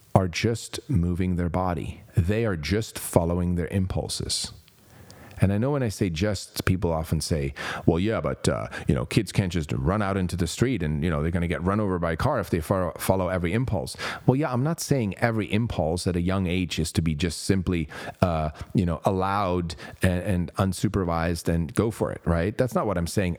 are just moving their body, they are just following their impulses and i know when i say just people often say well yeah but uh, you know kids can't just run out into the street and you know they're going to get run over by a car if they follow every impulse well yeah i'm not saying every impulse at a young age is to be just simply uh, you know allowed and, and unsupervised and go for it right that's not what i'm saying